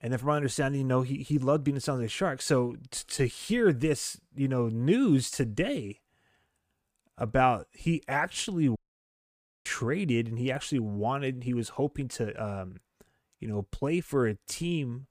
and then from my understanding, you know, he, he loved being a Sound of the Shark. So t- to hear this, you know, news today about he actually traded and he actually wanted, he was hoping to, um, you know, play for a team